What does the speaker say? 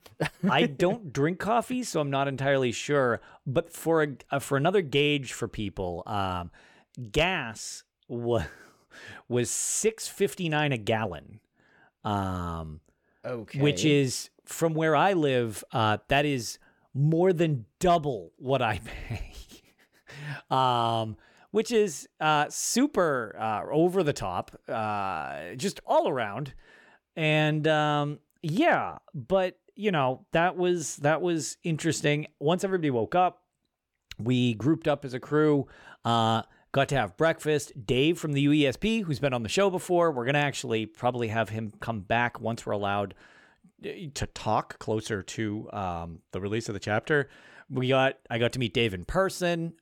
I don't drink coffee, so I'm not entirely sure. But for a for another gauge for people, um. Gas was was six fifty nine a gallon, um, okay. Which is from where I live, uh, that is more than double what I pay, Um, which is uh super uh, over the top uh, just all around, and um, yeah. But you know that was that was interesting. Once everybody woke up, we grouped up as a crew, uh. Got to have breakfast. Dave from the UESP, who's been on the show before, we're gonna actually probably have him come back once we're allowed to talk closer to um, the release of the chapter. We got I got to meet Dave in person.